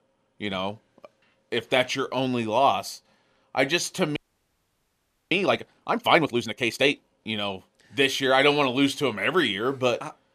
you know. If that's your only loss, I just to me like I'm fine with losing to K State, you know. This year I don't want to lose to them every year, but I,